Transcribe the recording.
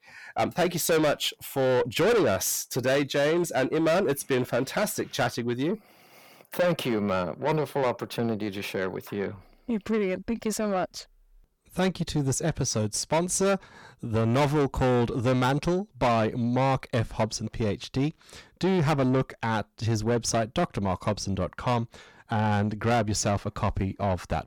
um, thank you so much for joining us today James and Iman it's been fantastic chatting with you thank you ma wonderful opportunity to share with you you're brilliant thank you so much Thank you to this episode's sponsor, the novel called The Mantle by Mark F. Hobson, PhD. Do have a look at his website, drmarkhobson.com, and grab yourself a copy of